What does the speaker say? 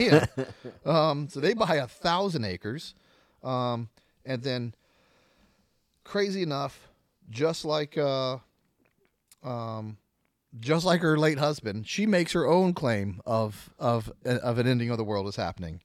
yeah. um, so they buy a thousand acres um, and then crazy enough just like, uh, um, just like her late husband, she makes her own claim of, of, of an ending of the world is happening